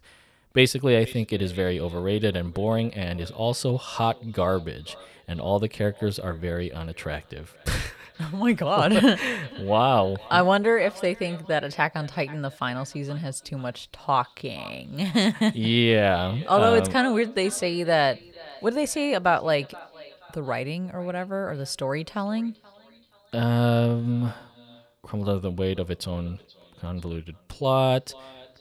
Basically, I think it is very overrated and boring and is also hot garbage, and all the characters are very unattractive. oh my God. wow. I wonder if they think that Attack on Titan, the final season, has too much talking. yeah. Um, Although it's kind of weird they say that. What do they say about, like, the writing or whatever or the storytelling. um crumbled under the weight of its own convoluted plot